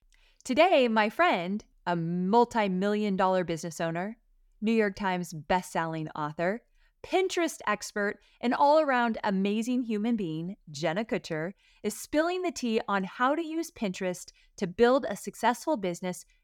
Today, my friend, a multimillion dollar business owner, New York Times best-selling author, Pinterest expert, and all around amazing human being, Jenna Kutcher, is spilling the tea on how to use Pinterest to build a successful business